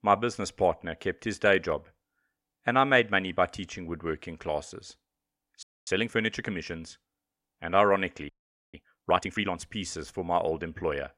my business partner, kept his day job, and I made money by teaching woodworking classes, selling furniture commissions, and ironically, writing freelance pieces for my old employer.